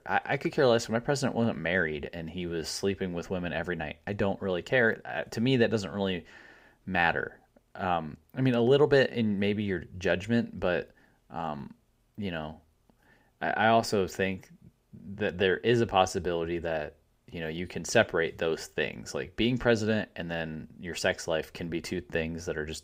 I, I could care less if my president wasn't married and he was sleeping with women every night. I don't really care. Uh, to me, that doesn't really matter. Um, I mean, a little bit in maybe your judgment, but, um, you know, I, I also think that there is a possibility that, you know, you can separate those things. Like being president and then your sex life can be two things that are